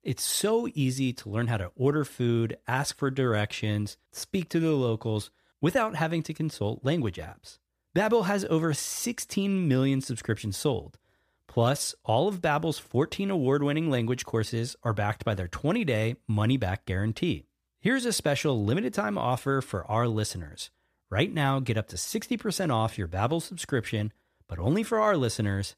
It's so easy to learn how to order food, ask for directions, speak to the locals without having to consult language apps. Babel has over 16 million subscriptions sold. Plus, all of Babel's 14 award-winning language courses are backed by their 20-day money-back guarantee. Here's a special limited-time offer for our listeners. Right now, get up to 60% off your Babel subscription, but only for our listeners,